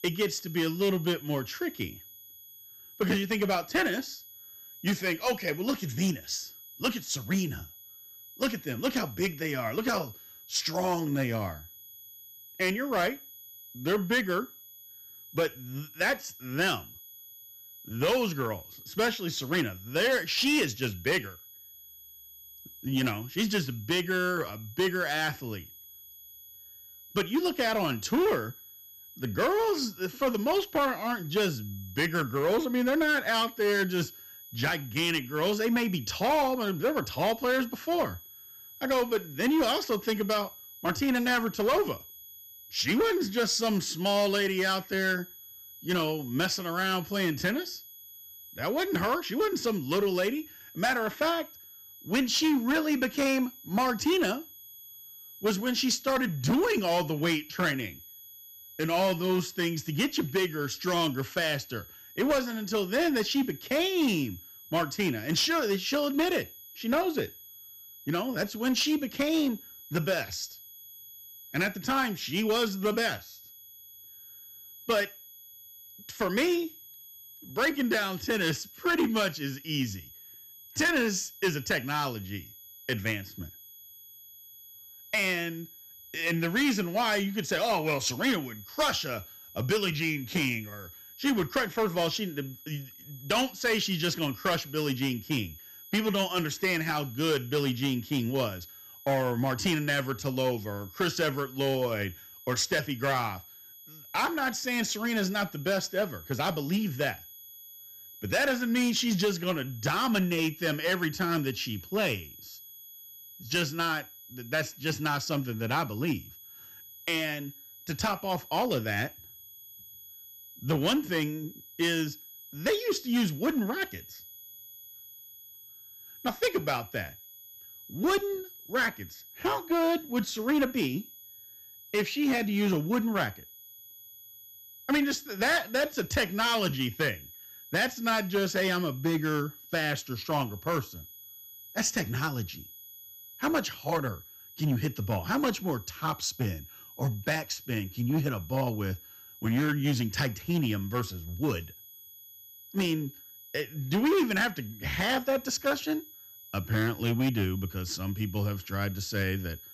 it gets to be a little bit more tricky. Because you think about tennis, you think, okay, well, look at Venus, look at Serena, look at them, look how big they are, look how strong they are. And you're right, they're bigger, but that's them. Those girls, especially Serena, there she is just bigger. You know, she's just a bigger, a bigger athlete. But you look at on tour, the girls for the most part aren't just bigger girls. I mean, they're not out there just gigantic girls. They may be tall, but there were tall players before. I go, but then you also think about Martina Navratilova. She wasn't just some small lady out there. You know, messing around playing tennis. That wasn't her. She wasn't some little lady. Matter of fact, when she really became Martina was when she started doing all the weight training and all those things to get you bigger, stronger, faster. It wasn't until then that she became Martina. And she'll, she'll admit it. She knows it. You know, that's when she became the best. And at the time, she was the best. But for me, breaking down tennis pretty much is easy. Tennis is a technology advancement. And and the reason why you could say, oh, well, Serena would crush a, a Billie Jean King or she would crush, first of all, she don't say she's just going to crush Billie Jean King. People don't understand how good Billie Jean King was or Martina Navratilova or Chris Everett Lloyd or Steffi Graf i'm not saying serena's not the best ever because i believe that but that doesn't mean she's just gonna dominate them every time that she plays it's just not that's just not something that i believe and to top off all of that the one thing is they used to use wooden rackets now think about that wooden rackets how good would serena be if she had to use a wooden racket I mean, just that that's a technology thing. That's not just, hey, I'm a bigger, faster, stronger person. That's technology. How much harder can you hit the ball? How much more topspin or backspin can you hit a ball with when you're using titanium versus wood? I mean, do we even have to have that discussion? Apparently we do because some people have tried to say that